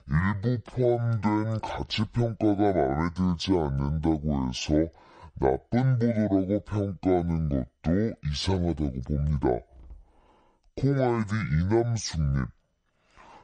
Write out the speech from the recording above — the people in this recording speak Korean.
일부 포함된 가치 평가가 마음에 들지 않는다고 해서 나쁜 보도라고 평가하는 것도 이상하다고 봅니다. 콩 아이디 이남숙님